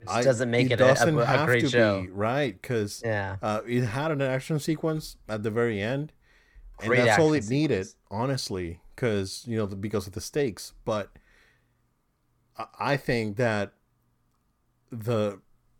It doesn't make it a a great show, right? Because it had an action sequence at the very end, and that's all it needed, honestly. Because you know, because of the stakes. But I think that the